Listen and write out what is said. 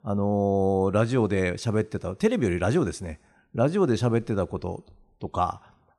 あのー、ラジオで喋ってたテレビよりラジオですねラジオで喋ってたこととか